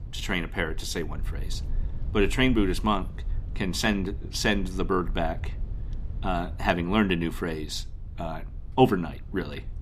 to train a parrot to say one phrase but a trained buddhist monk can send send the bird back, uh, having learned a new phrase uh, overnight. Really,